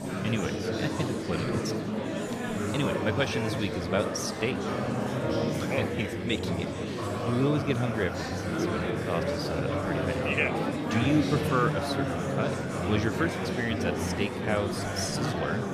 Anyways, that's what adults do. Anyway, my question this week is about steak oh no oh. he's making it we always get hungry after this and this is going to cost us a, a pretty penny yeah do you prefer a certain cut was your first experience at a steakhouse a sizzler